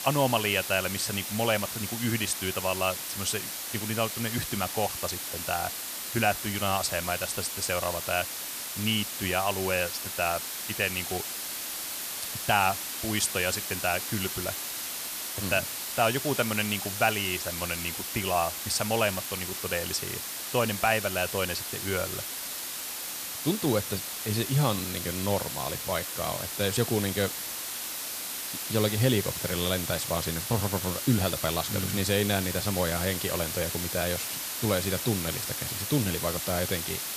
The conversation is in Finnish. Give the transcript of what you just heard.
anomalia täällä, missä niinku molemmat niinku yhdistyy tavallaan semmoisen, niinku niitä on yhtymäkohta sitten tämä hylätty juna ja tästä sitten seuraava tämä niittyjä alue ja sitten tämä itse niinku, tämä puisto ja sitten tämä kylpylä. Että mm. tää tämä on joku tämmöinen niinku väli, semmoinen niinku tila, missä molemmat on niinku todellisia. Toinen päivällä ja toinen sitten yöllä. Tuntuu, että ei se ihan niinku normaali paikka ole. Että jos joku niinku jollakin helikopterilla lentäisi vaan sinne ylhäältä päin mm. niin se ei näe niitä samoja henkiolentoja kuin mitään, jos tulee siitä tunnelista käsin. Se tunneli vaikuttaa jotenkin